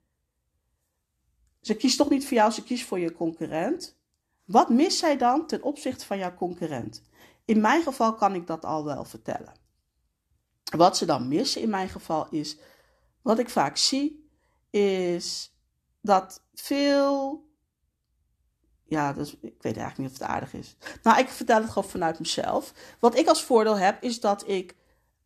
Ze kiest toch niet voor jou, ze kiest voor je concurrent. Wat mist zij dan ten opzichte van jouw concurrent? In mijn geval kan ik dat al wel vertellen. Wat ze dan missen in mijn geval is. Wat ik vaak zie is dat veel. Ja, dat is, ik weet eigenlijk niet of het aardig is. Nou, ik vertel het gewoon vanuit mezelf. Wat ik als voordeel heb is dat ik.